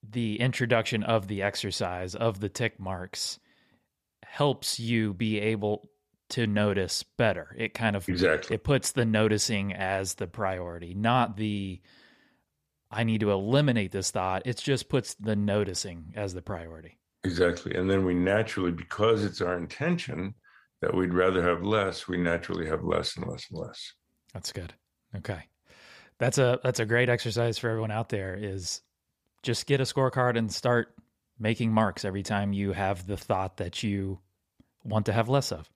the introduction of the exercise of the tick marks helps you be able to notice better. It kind of exactly it puts the noticing as the priority, not the I need to eliminate this thought. It just puts the noticing as the priority exactly. And then we naturally, because it's our intention, that we'd rather have less, we naturally have less and less and less. That's good. Okay, that's a that's a great exercise for everyone out there. Is just get a scorecard and start making marks every time you have the thought that you want to have less of.